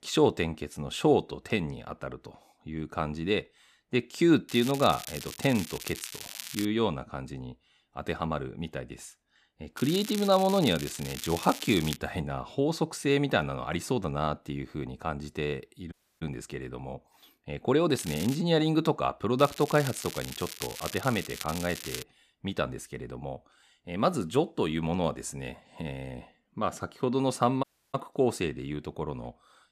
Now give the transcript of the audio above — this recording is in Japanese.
気、えー、象転結の小と天に当たるという感じでで九っていうのが、えー、と天と結というような感じに当てはまるみたいですクリエイティブなものにはですね、序波球みたいな法則性みたいなのありそうだなっていうふうに感じているんですけれども、これをですね、エンジニアリングとか、プロダクト開発とかにちょっと当てはめて考えてみたんですけれども、まず序というものはですね、えー、まあ、先ほどの三幕構成でいうところの